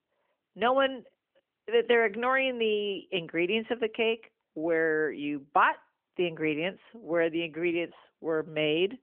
No one. That they're ignoring the ingredients of the cake, where you bought the ingredients where the ingredients were made,